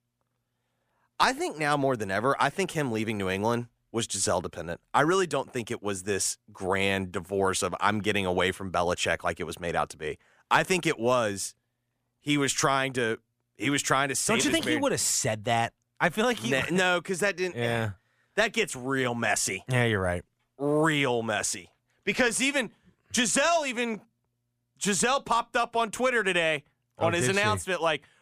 I think now more than ever, I think him leaving New England was Giselle dependent. I really don't think it was this grand divorce of "I'm getting away from Belichick" like it was made out to be. I think it was he was trying to he was trying to. Save don't you his think marriage. he would have said that? I feel like he no, because that didn't. Yeah, it, that gets real messy. Yeah, you're right. Real messy because even Giselle even. Giselle popped up on Twitter today oh, on his announcement like